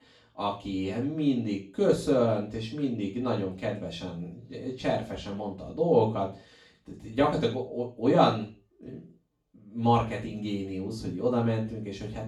aki mindig köszönt, és mindig nagyon kedvesen, cserfesen mondta a dolgokat. gyakorlatilag o- olyan marketing géniusz, hogy oda mentünk, és hogy hát